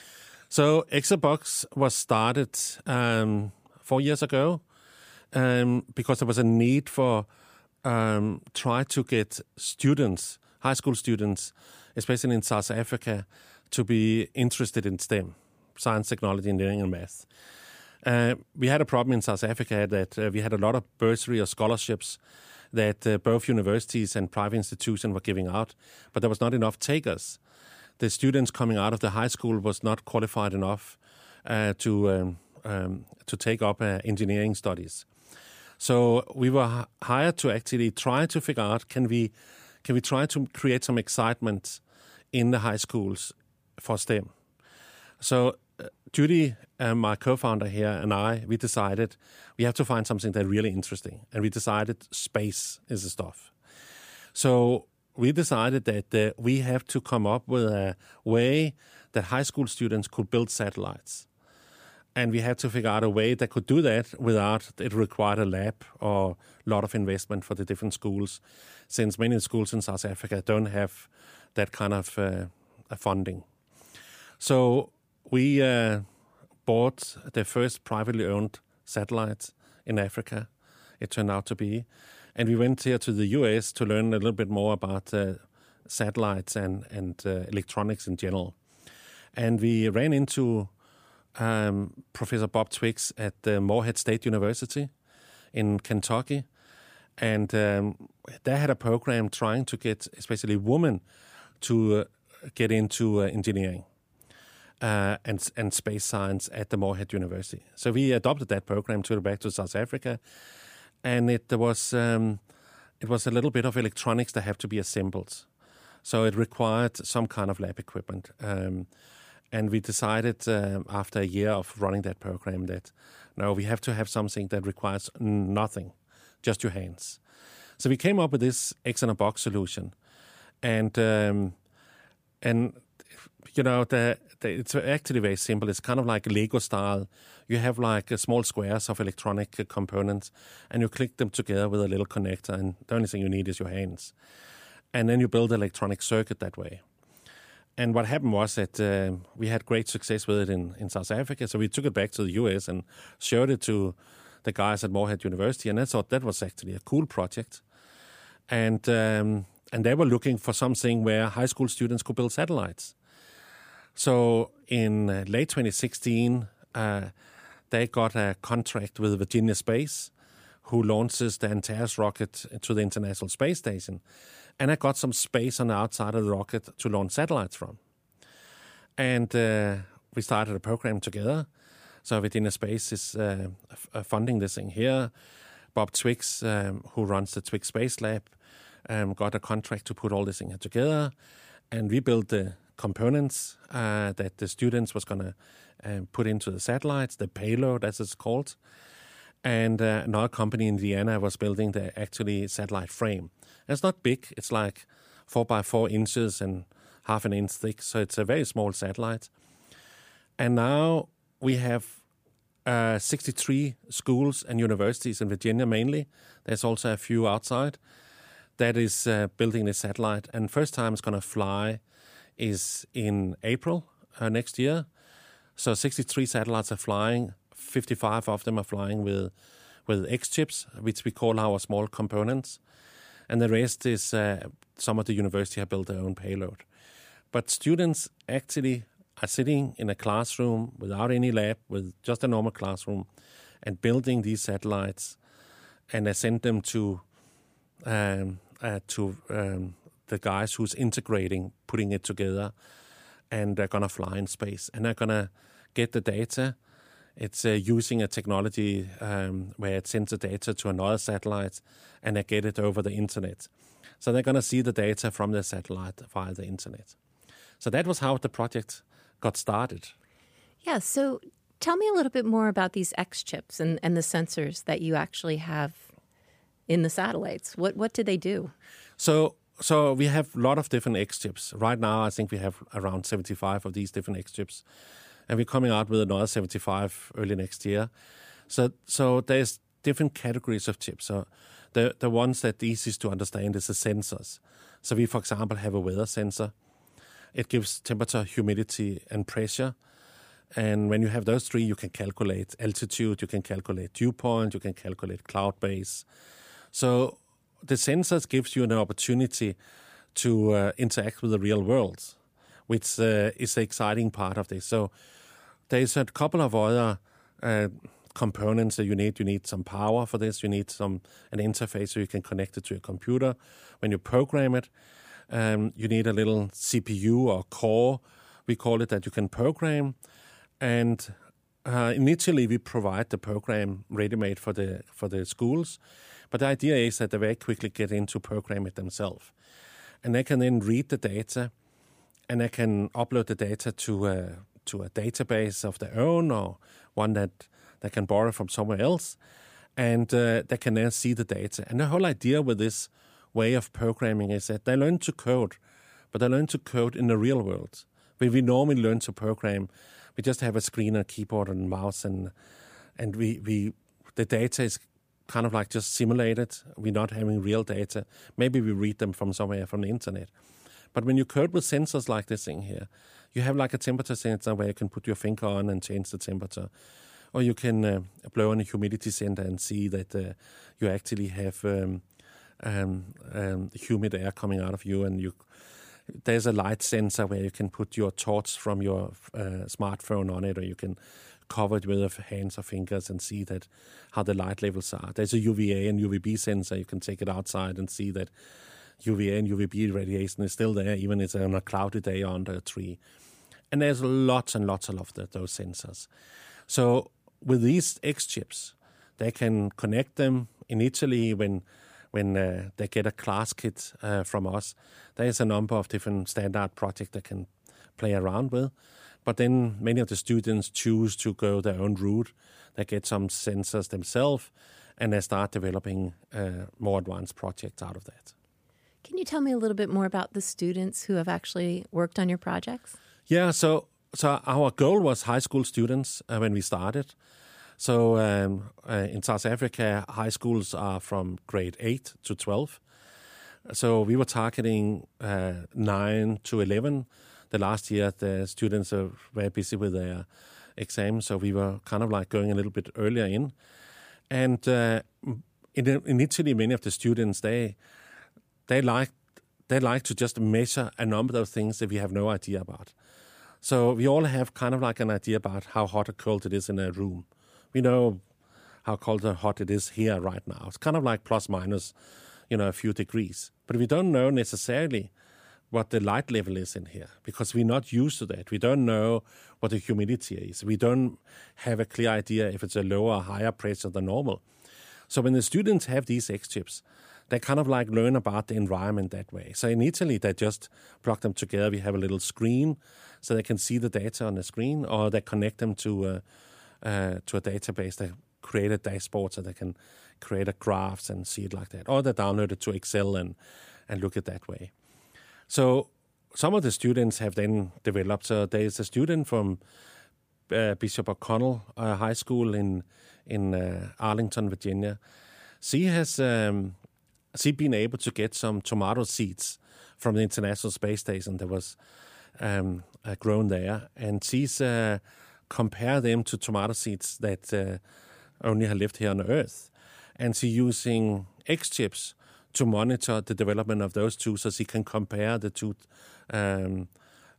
So, X in a Box was started um, four years ago um, because there was a need for um, try to get students, high school students, especially in South Africa, to be interested in STEM, science, technology, engineering, and math. Uh, we had a problem in South Africa that uh, we had a lot of bursary or scholarships that uh, both universities and private institutions were giving out, but there was not enough takers. The students coming out of the high school was not qualified enough uh, to um, um, to take up uh, engineering studies. So we were hired to actually try to figure out can we can we try to create some excitement in the high schools for STEM. So. Judy uh, my co- founder here and I we decided we have to find something that really interesting and we decided space is the stuff so we decided that uh, we have to come up with a way that high school students could build satellites and we had to figure out a way that could do that without it required a lab or a lot of investment for the different schools since many schools in South Africa don't have that kind of uh, a funding so we uh, bought the first privately owned satellite in Africa, it turned out to be. And we went here to the US to learn a little bit more about uh, satellites and, and uh, electronics in general. And we ran into um, Professor Bob Twix at the Morehead State University in Kentucky. And um, they had a program trying to get, especially women, to uh, get into engineering. Uh, and and space science at the Moorhead University, so we adopted that program to go back to South Africa, and it was um, it was a little bit of electronics that have to be assembled, so it required some kind of lab equipment, um, and we decided uh, after a year of running that program that no we have to have something that requires nothing, just your hands, so we came up with this X and a box solution, and um, and. You know, the, the, it's actually very simple. It's kind of like Lego style. You have like small squares of electronic components, and you click them together with a little connector. And the only thing you need is your hands, and then you build an electronic circuit that way. And what happened was that uh, we had great success with it in, in South Africa, so we took it back to the US and showed it to the guys at Moorhead University, and they thought that was actually a cool project. and um, And they were looking for something where high school students could build satellites. So, in late 2016, uh, they got a contract with Virginia Space, who launches the Antares rocket to the International Space Station. And I got some space on the outside of the rocket to launch satellites from. And uh, we started a program together. So, Virginia Space is uh, f- funding this thing here. Bob Twix, um, who runs the Twix Space Lab, um, got a contract to put all this thing together. And we built the components uh, that the students was going to uh, put into the satellites the payload as it's called and uh, another company in vienna was building the actually satellite frame and it's not big it's like four by four inches and half an inch thick so it's a very small satellite and now we have uh, 63 schools and universities in virginia mainly there's also a few outside that is uh, building this satellite and first time it's going to fly is in April uh, next year, so sixty-three satellites are flying. Fifty-five of them are flying with with X chips, which we call our small components, and the rest is uh, some of the university have built their own payload. But students actually are sitting in a classroom without any lab, with just a normal classroom, and building these satellites, and they send them to um, uh, to um, the guys who's integrating, putting it together, and they're gonna fly in space, and they're gonna get the data. It's uh, using a technology um, where it sends the data to another satellite, and they get it over the internet. So they're gonna see the data from the satellite via the internet. So that was how the project got started. Yeah. So tell me a little bit more about these X chips and, and the sensors that you actually have in the satellites. What what do they do? So. So we have a lot of different X chips right now. I think we have around seventy-five of these different X chips, and we're coming out with another seventy-five early next year. So, so there's different categories of chips. So, the the ones that are easiest to understand is the sensors. So we, for example, have a weather sensor. It gives temperature, humidity, and pressure. And when you have those three, you can calculate altitude. You can calculate dew point. You can calculate cloud base. So. The sensors gives you an opportunity to uh, interact with the real world, which uh, is the exciting part of this. So, there is a couple of other uh, components that you need. You need some power for this. You need some an interface so you can connect it to your computer. When you program it, um, you need a little CPU or core. We call it that. You can program. And uh, initially, we provide the program ready made for the for the schools. But the idea is that they very quickly get into programming themselves. And they can then read the data and they can upload the data to a, to a database of their own or one that they can borrow from somewhere else. And uh, they can then see the data. And the whole idea with this way of programming is that they learn to code, but they learn to code in the real world. When we normally learn to program, we just have a screen, a keyboard, and a mouse, and and we, we the data is kind of like just simulated, we're not having real data. Maybe we read them from somewhere from the internet. But when you code with sensors like this thing here, you have like a temperature sensor where you can put your finger on and change the temperature, or you can uh, blow on a humidity sensor and see that uh, you actually have um, um, um, humid air coming out of you, and you, there's a light sensor where you can put your torch from your uh, smartphone on it, or you can covered with hands or fingers and see that how the light levels are. there's a uva and uvb sensor. you can take it outside and see that uva and uvb radiation is still there, even if it's on a cloudy day or under a tree. and there's lots and lots of those sensors. so with these x-chips, they can connect them initially italy when, when uh, they get a class kit uh, from us. there's a number of different standard projects they can play around with. But then many of the students choose to go their own route. they get some sensors themselves, and they start developing uh, more advanced projects out of that. Can you tell me a little bit more about the students who have actually worked on your projects? Yeah, so so our goal was high school students uh, when we started. So um, uh, in South Africa, high schools are from grade 8 to 12. So we were targeting uh, 9 to 11. The last year, the students were very busy with their exams, so we were kind of like going a little bit earlier in. And uh, in initially, many of the students they they like they like to just measure a number of things that we have no idea about. So we all have kind of like an idea about how hot or cold it is in a room. We know how cold or hot it is here right now. It's kind of like plus minus, you know, a few degrees. But we don't know necessarily what the light level is in here because we're not used to that we don't know what the humidity is we don't have a clear idea if it's a lower or higher pressure than normal so when the students have these x-chips they kind of like learn about the environment that way so in italy they just plug them together we have a little screen so they can see the data on the screen or they connect them to a, uh, to a database they create a dashboard so they can create a graph and see it like that or they download it to excel and, and look at that way so, some of the students have then developed. So there is a student from uh, Bishop O'Connell uh, High School in in uh, Arlington, Virginia. She has um, been able to get some tomato seeds from the International Space Station that was um, uh, grown there, and she's uh, compared them to tomato seeds that uh, only have lived here on Earth, and she's using X chips to monitor the development of those two so she can compare the two, um, uh,